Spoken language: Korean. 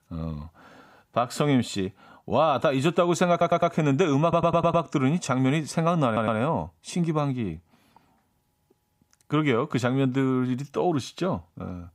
어. 박성임 씨, 와다 잊었다고 생각했는데 음악 들으니 장면이 생각나네요. 신기방기. 그러게요, 그 장면들이 떠오르시죠. 어.